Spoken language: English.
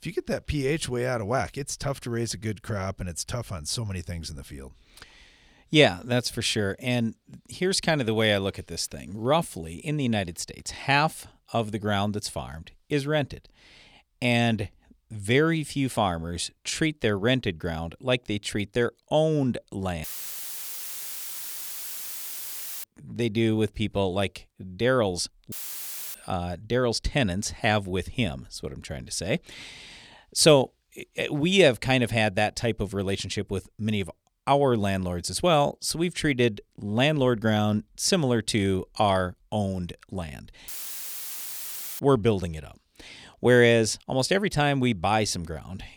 you get that ph way out of whack it's tough to raise a good crop and it's tough on so many things in the field yeah that's for sure and here's kind of the way i look at this thing roughly in the united states half of the ground that's farmed is rented and very few farmers treat their rented ground like they treat their owned land like they do with people like Daryl's land. Uh, Daryl's tenants have with him is what I'm trying to say. So we have kind of had that type of relationship with many of our landlords as well. So we've treated landlord ground similar to our owned land, we're building it up. Whereas almost every time we buy some ground,